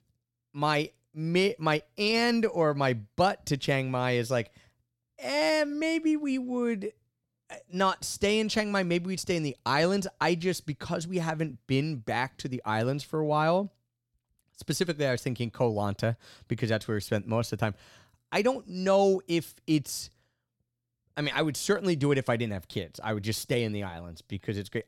My my and or my butt to Chiang Mai is like, eh. Maybe we would not stay in Chiang Mai. Maybe we'd stay in the islands. I just because we haven't been back to the islands for a while. Specifically, I was thinking Koh Lanta because that's where we spent most of the time. I don't know if it's. I mean, I would certainly do it if I didn't have kids. I would just stay in the islands because it's great.